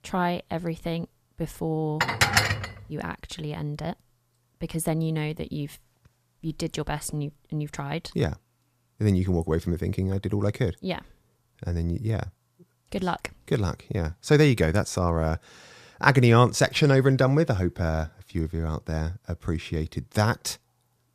try everything before you actually end it, because then you know that you've you did your best and you and you've tried. Yeah, and then you can walk away from it thinking I did all I could. Yeah, and then you, yeah, good luck. Good luck. Yeah. So there you go. That's our uh, agony aunt section over and done with. I hope uh, a few of you out there appreciated that.